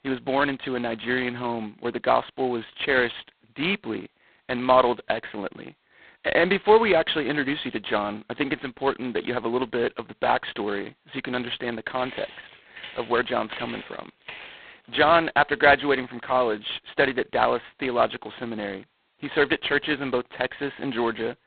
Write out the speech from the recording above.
He was born into a Nigerian home where the gospel was cherished deeply and modeled excellently and before we actually introduce you to john i think it's important that you have a little bit of the backstory so you can understand the context of where john's coming from john after graduating from college studied at dallas theological seminary he served at churches in both texas and georgia